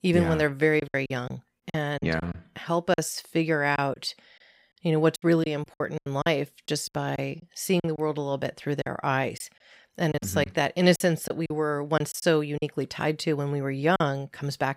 even yeah. when they're very very young and yeah. help us figure out you know what's really important in life just by seeing the world a little bit through their eyes and it's mm-hmm. like that innocence that we were once so uniquely tied to when we were young comes